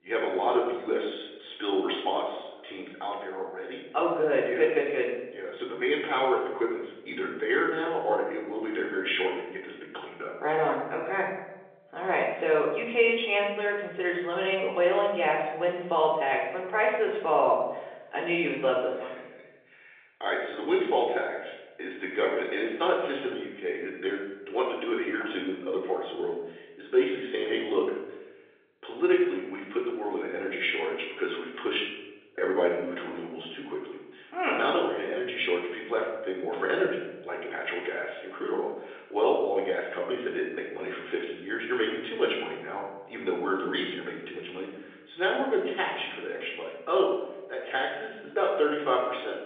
you have a lot of U.S. spill response teams out there already. Oh, good, yeah. good, good, good. Yeah. So the manpower and the equipment's either there now or it will be there very shortly to get this thing cleaned up. Right on. Okay. All right. So UK Chancellor considers limiting oil and gas windfall tax when prices fall. I knew you would love this one. All right. So the windfall tax. Is the government, and it's not just in the UK, they're wanting to do it here too in other parts of the world, is basically saying, hey, look, politically, we've put the world in an energy shortage because we've pushed. Everybody to move to renewables too quickly. Hmm. Now that we're in an energy shortage, people have to pay more for energy, like natural gas and crude oil. Well, oil and gas companies that didn't make money for 15 years, you're making too much money now, even though we're the reason you're making too much money. So now we're going to tax you for the extra money. Oh, that taxes is about